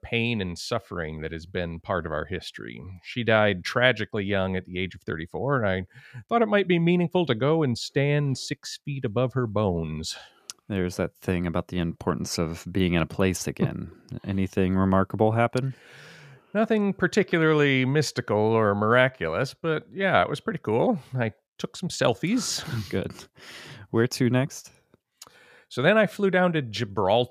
pain and suffering that has been part of our history. She died tragically young at the age of 34, and I thought it might be meaningful to go and stand six feet above her bones. There's that thing about the importance of being in a place again. Anything remarkable happen? Nothing particularly mystical or miraculous, but yeah, it was pretty cool. I took some selfies. Good. Where to next? So then I flew down to